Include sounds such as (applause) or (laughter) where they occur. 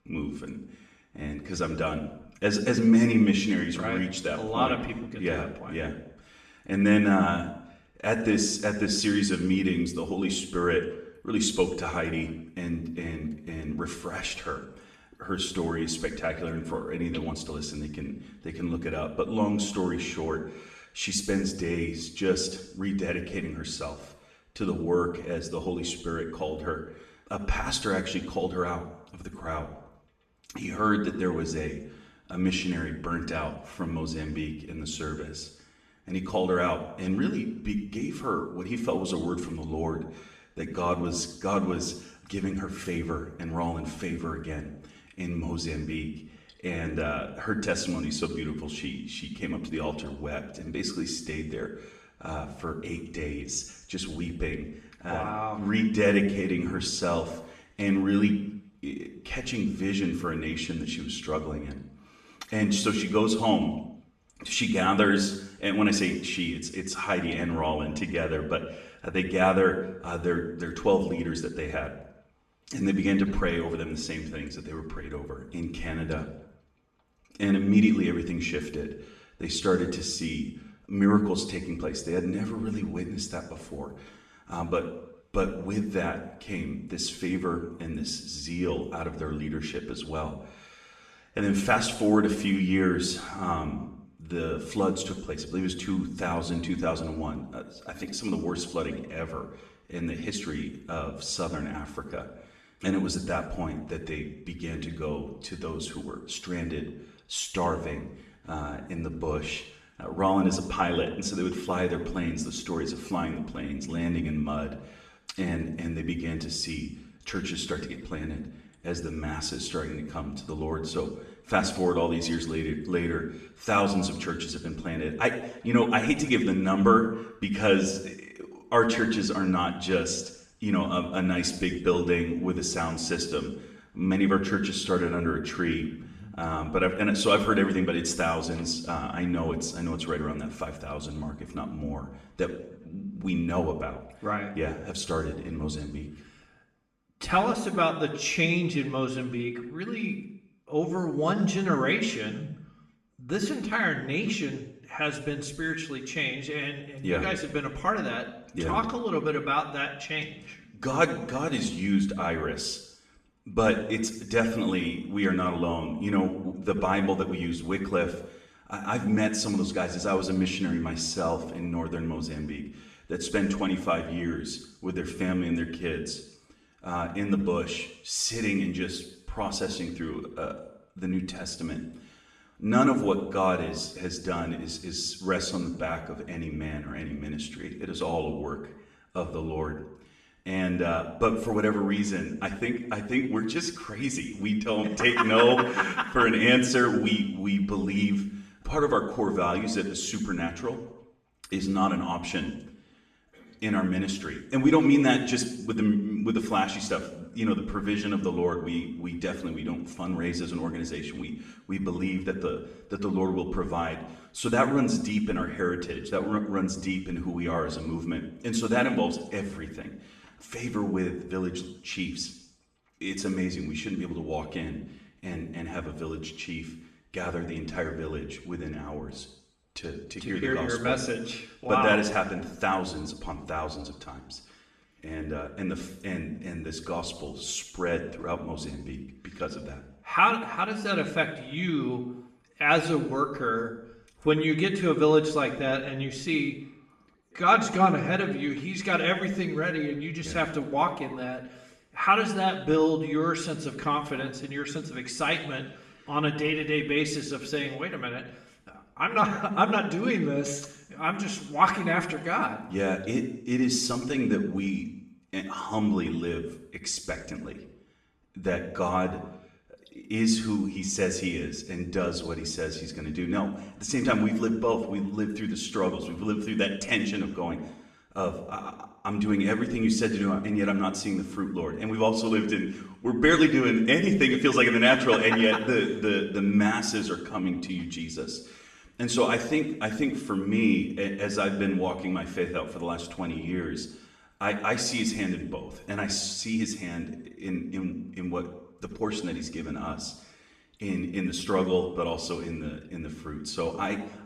move and because I'm done. As, as many missionaries right. reach that point. A lot point. of people get yeah, to that point. Yeah. And then uh, at this at this series of meetings, the Holy Spirit really spoke to Heidi and, and and refreshed her. Her story is spectacular, and for any that wants to listen, they can they can look it up. But long story short, she spends days just rededicating herself to the work as the Holy Spirit called her. A pastor actually called her out of the crowd. He heard that there was a a missionary burnt out from Mozambique in the service. And he called her out and really be gave her what he felt was a word from the Lord that God was, God was giving her favor, and we're all in favor again in Mozambique. And uh, her testimony is so beautiful. She, she came up to the altar, wept, and basically stayed there uh, for eight days, just weeping, uh, wow. rededicating herself, mm-hmm. and really catching vision for a nation that she was struggling in and so she goes home she gathers and when i say she it's it's heidi and Roland together but uh, they gather uh, their their 12 leaders that they had and they began to pray over them the same things that they were prayed over in canada and immediately everything shifted they started to see miracles taking place they had never really witnessed that before uh, but but with that came this favor and this zeal out of their leadership as well and then fast forward a few years, um, the floods took place. I believe it was 2000, 2001. Uh, I think some of the worst flooding ever in the history of southern Africa. And it was at that point that they began to go to those who were stranded, starving uh, in the bush. Uh, Roland is a pilot, and so they would fly their planes, the stories of flying the planes, landing in mud, and, and they began to see churches start to get planted. As the masses starting to come to the Lord, so fast forward all these years later, later thousands of churches have been planted. I, you know, I hate to give the number because our churches are not just you know a, a nice big building with a sound system. Many of our churches started under a tree, mm-hmm. um, but i and so I've heard everything. But it's thousands. Uh, I know it's I know it's right around that five thousand mark, if not more, that we know about. Right? Yeah, have started in Mozambique. Tell us about the change in Mozambique. Really, over one generation, this entire nation has been spiritually changed, and, and yeah. you guys have been a part of that. Yeah. Talk a little bit about that change. God, God has used Iris, but it's definitely we are not alone. You know, the Bible that we use, Wycliffe. I, I've met some of those guys. As I was a missionary myself in northern Mozambique, that spent twenty five years with their family and their kids. Uh, in the bush, sitting and just processing through uh, the New Testament, none of what God is has done is, is rests on the back of any man or any ministry. It is all a work of the Lord. And uh, but for whatever reason, I think I think we're just crazy. We don't take no (laughs) for an answer. We we believe part of our core values that the supernatural is not an option in our ministry and we don't mean that just with the, with the flashy stuff you know the provision of the lord we, we definitely we don't fundraise as an organization we, we believe that the, that the lord will provide so that runs deep in our heritage that r- runs deep in who we are as a movement and so that involves everything favor with village chiefs it's amazing we shouldn't be able to walk in and, and have a village chief gather the entire village within hours to, to, to hear, hear the gospel. your message wow. but that has happened thousands upon thousands of times and uh, and the and and this gospel spread throughout Mozambique because of that how, how does that affect you as a worker when you get to a village like that and you see God's gone ahead of you he's got everything ready and you just yeah. have to walk in that how does that build your sense of confidence and your sense of excitement on a day-to-day basis of saying wait a minute, I'm not I'm not doing this I'm just walking after God yeah it, it is something that we humbly live expectantly that God is who he says he is and does what he says he's going to do no at the same time we've lived both we've lived through the struggles we've lived through that tension of going of uh, I'm doing everything you said to do and yet I'm not seeing the fruit, Lord. And we've also lived in we're barely doing anything. It feels like in the natural, (laughs) and yet the the the masses are coming to you, Jesus. And so I think I think for me, as I've been walking my faith out for the last twenty years, i I see his hand in both, and I see his hand in in in what the portion that he's given us in in the struggle, but also in the in the fruit. so i